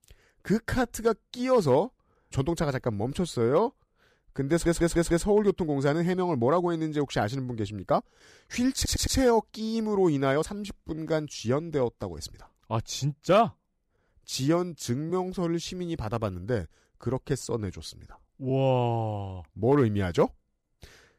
그 카트가 끼어서 전동차가 잠깐 멈췄어요. 근데 서울교통공사는 해명을 뭐라고 했는지 혹시 아시는 분 계십니까? 휠체어 끼임으로 인하여 30분간 지연되었다고 했습니다. 아 진짜? 지연 증명서를 시민이 받아봤는데 그렇게 써내줬습니다. 와뭘 의미하죠?